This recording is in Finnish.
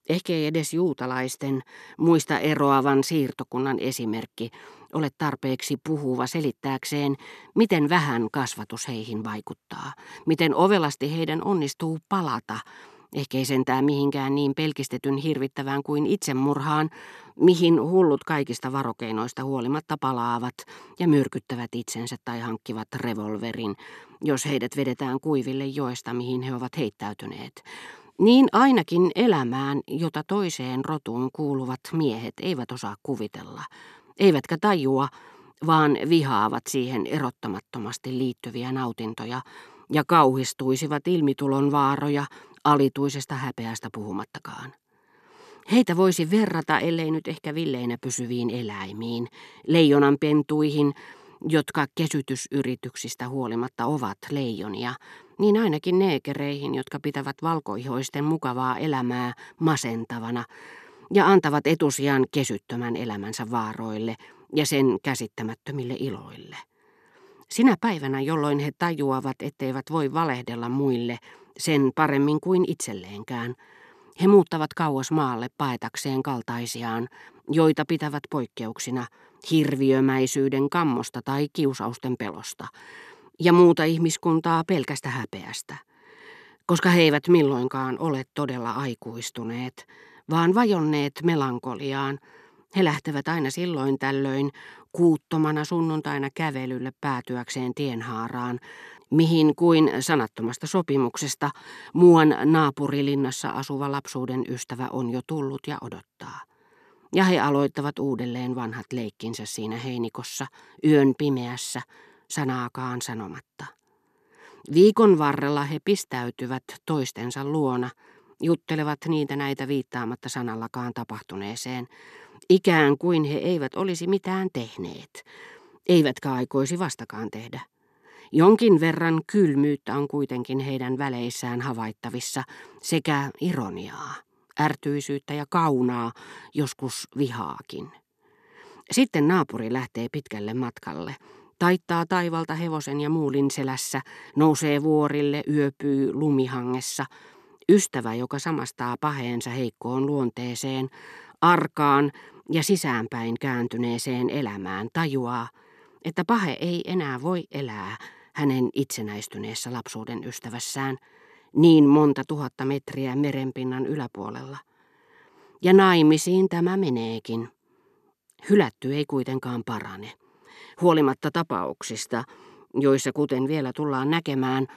Ehkä ei edes juutalaisten muista eroavan siirtokunnan esimerkki ole tarpeeksi puhuva selittääkseen, miten vähän kasvatus heihin vaikuttaa, miten ovelasti heidän onnistuu palata, ehkä sentään mihinkään niin pelkistetyn hirvittävään kuin itsemurhaan, mihin hullut kaikista varokeinoista huolimatta palaavat ja myrkyttävät itsensä tai hankkivat revolverin, jos heidät vedetään kuiville joista, mihin he ovat heittäytyneet. Niin ainakin elämään, jota toiseen rotuun kuuluvat miehet eivät osaa kuvitella, eivätkä tajua, vaan vihaavat siihen erottamattomasti liittyviä nautintoja ja kauhistuisivat ilmitulon vaaroja alituisesta häpeästä puhumattakaan. Heitä voisi verrata, ellei nyt ehkä villeinä pysyviin eläimiin, leijonanpentuihin, jotka kesytysyrityksistä huolimatta ovat leijonia, niin ainakin neekereihin, jotka pitävät valkoihoisten mukavaa elämää masentavana ja antavat etusijan kesyttömän elämänsä vaaroille ja sen käsittämättömille iloille. Sinä päivänä, jolloin he tajuavat, etteivät voi valehdella muille sen paremmin kuin itselleenkään, he muuttavat kauas maalle paetakseen kaltaisiaan, joita pitävät poikkeuksina hirviömäisyyden kammosta tai kiusausten pelosta ja muuta ihmiskuntaa pelkästä häpeästä, koska he eivät milloinkaan ole todella aikuistuneet, vaan vajonneet melankoliaan. He lähtevät aina silloin tällöin kuuttomana sunnuntaina kävelylle päätyäkseen tienhaaraan, mihin kuin sanattomasta sopimuksesta muuan naapurilinnassa asuva lapsuuden ystävä on jo tullut ja odottaa. Ja he aloittavat uudelleen vanhat leikkinsä siinä heinikossa, yön pimeässä, sanaakaan sanomatta. Viikon varrella he pistäytyvät toistensa luona, juttelevat niitä näitä viittaamatta sanallakaan tapahtuneeseen, ikään kuin he eivät olisi mitään tehneet, eivätkä aikoisi vastakaan tehdä. Jonkin verran kylmyyttä on kuitenkin heidän väleissään havaittavissa sekä ironiaa ärtyisyyttä ja kaunaa joskus vihaakin sitten naapuri lähtee pitkälle matkalle taittaa taivalta hevosen ja muulin selässä nousee vuorille yöpyy lumihangessa ystävä joka samastaa paheensa heikkoon luonteeseen arkaan ja sisäänpäin kääntyneeseen elämään tajuaa että pahe ei enää voi elää hänen itsenäistyneessä lapsuuden ystävässään niin monta tuhatta metriä merenpinnan yläpuolella. Ja naimisiin tämä meneekin. Hylätty ei kuitenkaan parane. Huolimatta tapauksista, joissa kuten vielä tullaan näkemään,